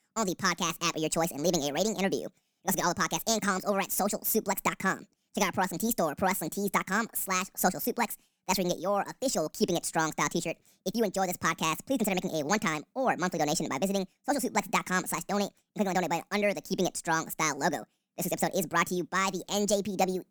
on the podcast app of your choice and leaving a rating and review. You can also get all the podcasts and columns over at SocialSuplex.com. Check out our Pro Wrestling tea store, ProWrestlingTees.com slash SocialSuplex. That's where you can get your official Keeping It Strong style t-shirt. If you enjoy this podcast, please consider making a one-time or monthly donation by visiting socialsuitplex.com slash donate and clicking on the donate button under the Keeping It Strong Style logo. This week's episode is brought to you by the